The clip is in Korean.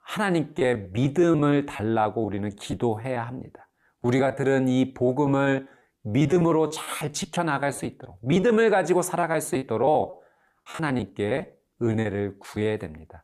하나님께 믿음을 달라고 우리는 기도해야 합니다. 우리가 들은 이 복음을 믿음으로 잘 지켜나갈 수 있도록, 믿음을 가지고 살아갈 수 있도록 하나님께 은혜를 구해야 됩니다.